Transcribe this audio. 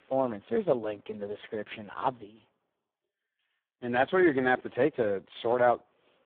There's a link in the description. obvi I mean, that's what you're going to have to take to sort out